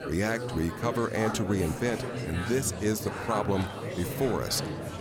react, recover and to reinvent, and this is the problem before us.